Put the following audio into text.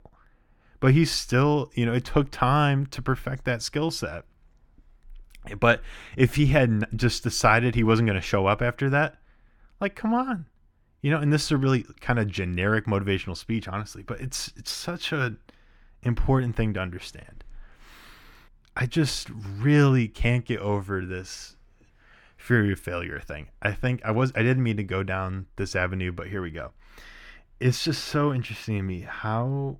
But he still, you know, it took time to perfect that skill set. But if he hadn't just decided he wasn't gonna show up after that, like come on. you know, and this is a really kind of generic motivational speech, honestly, but it's it's such an important thing to understand. I just really can't get over this fear of failure thing. I think I was I didn't mean to go down this avenue, but here we go. It's just so interesting to me how